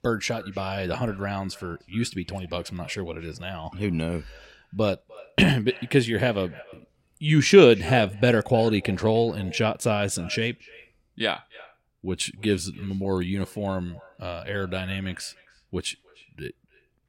bird shot you buy. The hundred rounds for used to be twenty bucks. I'm not sure what it is now. Who knows? But because you have a, you should have better quality control in shot size and shape. Yeah, which gives more uniform uh, aerodynamics. Which.